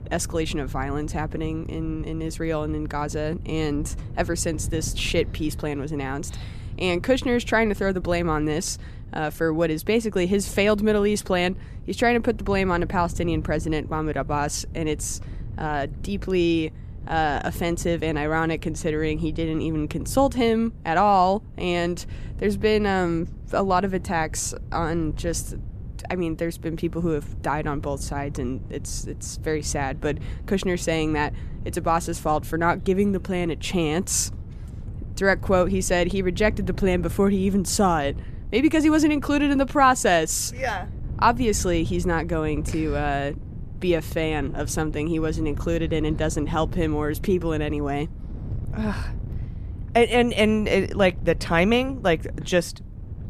escalation of violence happening in, in Israel and in Gaza and ever since this shit peace plan was announced. And Kushner is trying to throw the blame on this uh, for what is basically his failed Middle East plan. He's trying to put the blame on a Palestinian president, Mahmoud Abbas, and it's uh, deeply uh, offensive and ironic considering he didn't even consult him at all. And there's been um, a lot of attacks on just... I mean, there's been people who have died on both sides, and it's it's very sad. But Kushner's saying that it's a boss's fault for not giving the plan a chance. Direct quote: He said he rejected the plan before he even saw it. Maybe because he wasn't included in the process. Yeah, obviously he's not going to uh, be a fan of something he wasn't included in, and doesn't help him or his people in any way. Uh, and and, and it, like the timing, like just